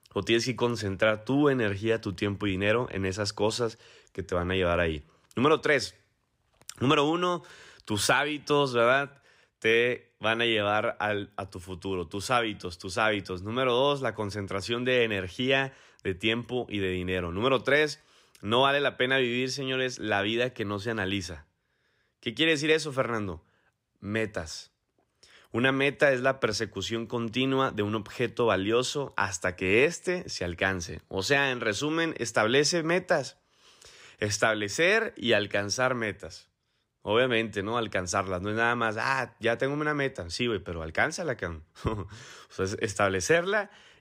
¿O tienes que concentrar tu energía, tu tiempo y dinero en esas cosas que te van a llevar ahí? Número tres. Número uno, tus hábitos, ¿verdad? Te van a llevar al, a tu futuro. Tus hábitos, tus hábitos. Número dos, la concentración de energía, de tiempo y de dinero. Número tres, no vale la pena vivir, señores, la vida que no se analiza. ¿Qué quiere decir eso, Fernando? Metas. Una meta es la persecución continua de un objeto valioso hasta que éste se alcance. O sea, en resumen, establece metas. Establecer y alcanzar metas. Obviamente, no alcanzarlas. No es nada más, ah, ya tengo una meta. Sí, güey, pero alcánzala, la o sea, es establecerla